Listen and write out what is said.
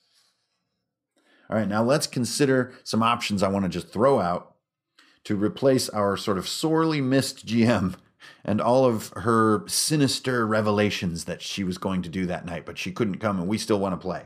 All right, now let's consider some options I want to just throw out to replace our sort of sorely missed GM. And all of her sinister revelations that she was going to do that night, but she couldn't come, and we still want to play.